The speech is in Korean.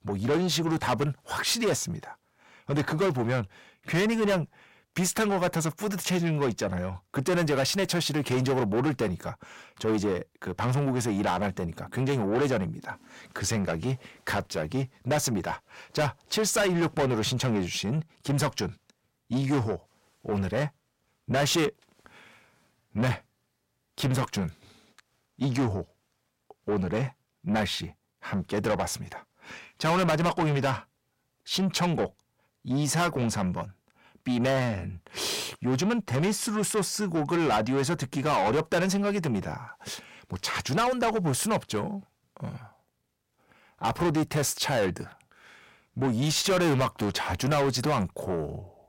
이런 식으로 답은 확실히 했습니다. 근데 그걸 보면 괜히 그냥 비슷한 것 같아서 뿌듯해지는 거 있잖아요. 그때는 제가 신해철씨를 개인적으로 모를 때니까 저 이제 그 방송국에서 일안할 때니까 굉장히 오래 전입니다. 그 생각이 갑자기 났습니다. 자, 7416번으로 신청해 주신 김석준, 이규호 오늘의 날씨 네, 김석준 이규호 오늘의 날씨 함께 들어봤습니다. 자 오늘 마지막 곡입니다. 신청곡 2403번 "b man" 요즘은 데미스루소스 곡을 라디오에서 듣기가 어렵다는 생각이 듭니다. 뭐 자주 나온다고 볼 수는 없죠. 아프로디테스차일드 뭐이 시절의 음악도 자주 나오지도 않고